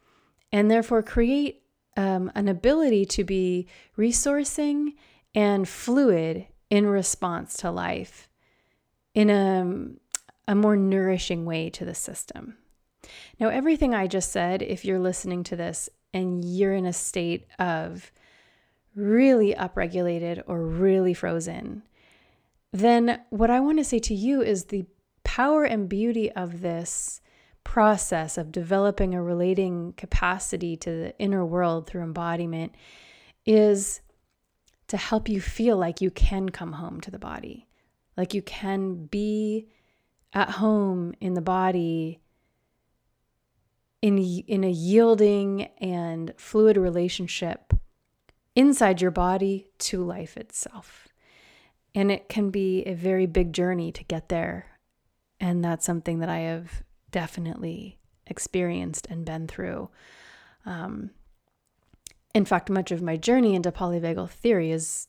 and therefore create um, an ability to be resourcing and fluid in response to life in a a more nourishing way to the system now everything I just said if you're listening to this and you're in a state of really upregulated or really frozen then what I want to say to you is the power and beauty of this process of developing a relating capacity to the inner world through embodiment is to help you feel like you can come home to the body. Like you can be at home in the body in, in a yielding and fluid relationship inside your body to life itself. And it can be a very big journey to get there and that's something that i have definitely experienced and been through um, in fact much of my journey into polyvagal theory is